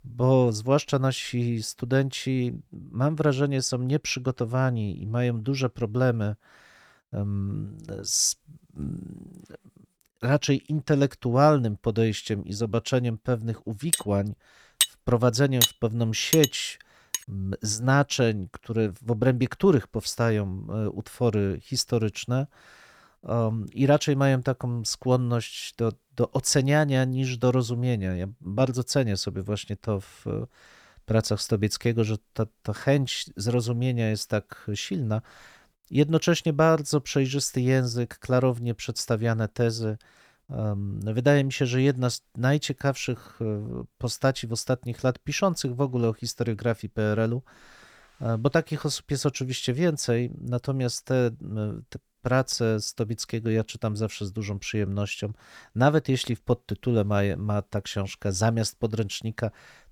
bo zwłaszcza nasi studenci, mam wrażenie, są nieprzygotowani i mają duże problemy z raczej intelektualnym podejściem i zobaczeniem pewnych uwikłań, wprowadzeniem w pewną sieć znaczeń, które, w obrębie których powstają utwory historyczne um, i raczej mają taką skłonność do, do oceniania niż do rozumienia. Ja bardzo cenię sobie właśnie to w pracach Stobieckiego, że ta, ta chęć zrozumienia jest tak silna, Jednocześnie bardzo przejrzysty język, klarownie przedstawiane tezy. Wydaje mi się, że jedna z najciekawszych postaci w ostatnich lat piszących w ogóle o historiografii PRL-u, bo takich osób jest oczywiście więcej, natomiast te. te pracę Stobickiego ja czytam zawsze z dużą przyjemnością. Nawet jeśli w podtytule ma, ma ta książka zamiast podręcznika,